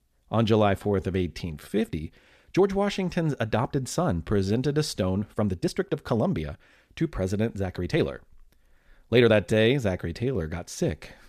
On July 4th of 1850, George Washington's adopted son presented a stone from the District of Columbia to President Zachary Taylor. Later that day, Zachary Taylor got sick,